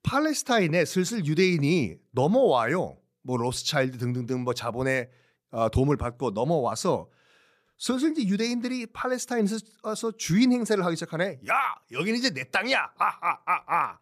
팔레스타인에 슬슬 유대인이 넘어와요. 뭐 로스 차일드 등등등 뭐 자본의 도움을 받고 넘어와서 슬슬 이제 유대인들이 팔레스타인에서 주인 행세를 하기 시작하네. 야! 여기는 이제 내 땅이야! 하하하!